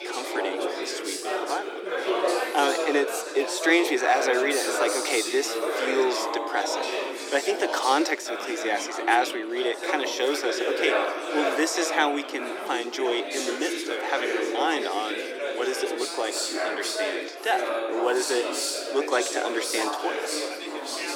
comforting and sweet book of the Bible, mm-hmm. um, and it's it's strange because as I read it, it's like okay, this feels depressing, but I think the context of Ecclesiastes, as we read it, kind of shows us okay, well, this is how we can find joy in the midst of having our mind on what does it look like to understand death, or what does it look like to understand toil.